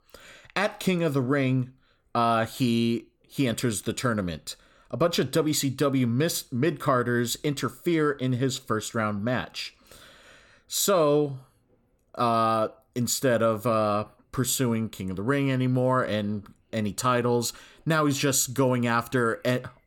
At King of the Ring, uh, he he enters the tournament. A bunch of WCW mid-carters interfere in his first-round match. So, uh, instead of uh, pursuing King of the Ring anymore and any titles, now he's just going after